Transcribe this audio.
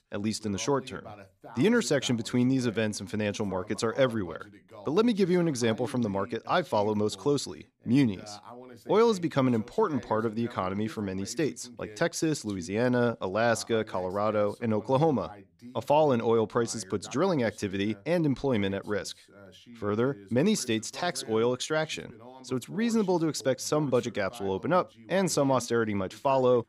at least in the short term. The intersection between these events and financial markets are everywhere. But let me give you an example from the market I follow most closely Munis. Oil has become an important part of the economy for many states, like Texas, Louisiana, Alaska, Colorado, and Oklahoma. A fall in oil prices puts drilling activity and employment at risk. Further, many states tax oil extraction, so it's reasonable to expect some budget gaps will open up and some austerity might follow,